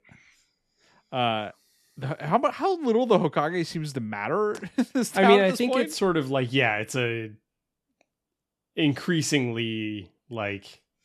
the, how about how little the hokage seems to matter this time i mean at i this think point? it's sort of like yeah it's a increasingly like